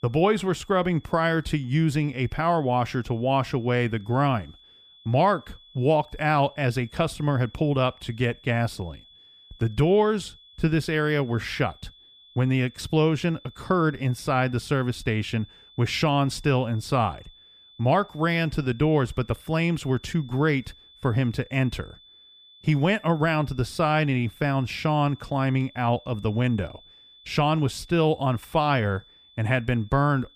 the boys were scrubbing prior to using a power washer to wash away the grime mark walked out as a customer had pulled up to get gasoline the doors to this area were shut when the explosion occurred inside the service station, with Sean still inside, Mark ran to the doors, but the flames were too great for him to enter. He went around to the side and he found Sean climbing out of the window. Sean was still on fire and had been burned